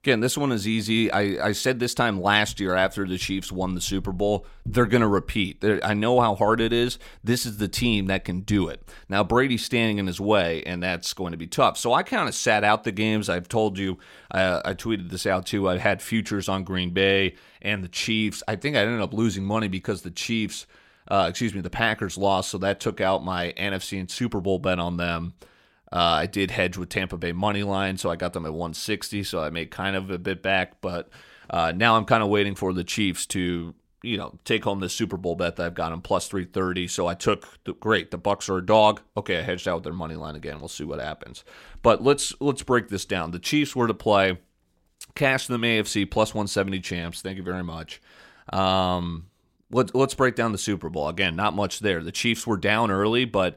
Again, this one is easy. I, I said this time last year after the Chiefs won the Super Bowl, they're going to repeat. They're, I know how hard it is. This is the team that can do it. Now, Brady's standing in his way, and that's going to be tough. So I kind of sat out the games. I've told you, uh, I tweeted this out too. I had futures on Green Bay and the Chiefs. I think I ended up losing money because the Chiefs, uh, excuse me, the Packers lost. So that took out my NFC and Super Bowl bet on them. Uh, I did hedge with Tampa Bay money line, so I got them at 160, so I made kind of a bit back. But uh, now I'm kind of waiting for the Chiefs to, you know, take home this Super Bowl bet that I've got them plus 330. So I took great. The Bucks are a dog. Okay, I hedged out with their money line again. We'll see what happens. But let's let's break this down. The Chiefs were to play, cash them AFC plus 170 champs. Thank you very much. Um, Let's let's break down the Super Bowl again. Not much there. The Chiefs were down early, but.